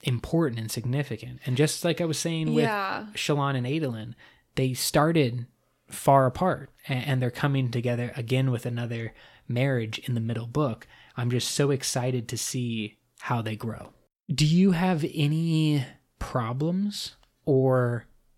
important and significant. And just like I was saying with yeah. Shalon and Adelin, they started far apart and they're coming together again with another marriage in the middle book. I'm just so excited to see how they grow do you have any problems or